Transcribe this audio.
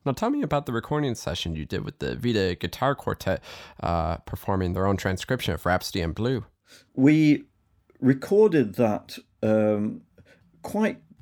now, tell me about the recording session you did with the Vita Guitar Quartet uh, performing their own transcription of Rhapsody in Blue. We recorded that um, quite